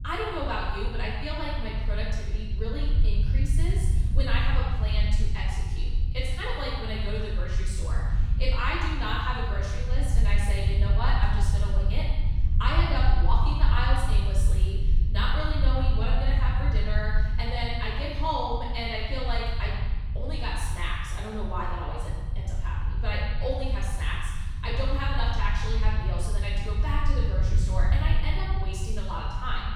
I don't know about you, but I feel like my productivity really increases when I have a plan to execute. It's kind of like when I go to the grocery store. If I do not have a grocery list and I say, you know what, I'm just going to wing it. I end up walking the aisles aimlessly, not really knowing what I'm going to have for dinner. And then I get home and I feel like I only got snacks. I don't know why that always ends up happening, but I only have snacks. I don't have enough to actually have meals. So then I have to go back to the grocery store and I end up wasting a lot of time.